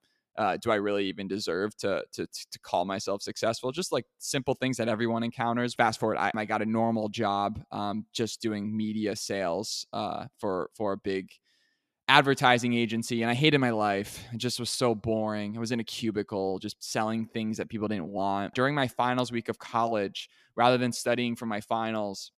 uh, do i really even deserve to to to call myself successful just like simple things that everyone encounters fast forward i, I got a normal job um, just doing media sales uh for for a big Advertising agency, and I hated my life. It just was so boring. I was in a cubicle just selling things that people didn't want. During my finals week of college, rather than studying for my finals,